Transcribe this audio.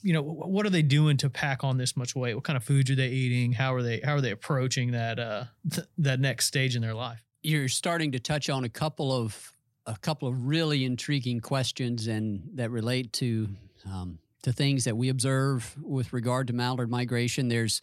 um, you know, w- what are they doing to pack on this much weight? What kind of foods are they eating? How are they, how are they approaching that, uh, th- that next stage in their life? You're starting to touch on a couple of a couple of really intriguing questions and that relate to um to things that we observe with regard to mallard migration there's